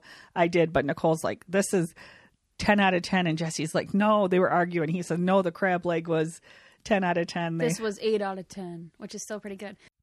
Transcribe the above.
i did but nicole's like this is 10 out of 10 and jesse's like no they were arguing he said no the crab leg was 10 out of 10 they- this was 8 out of 10 which is still pretty good.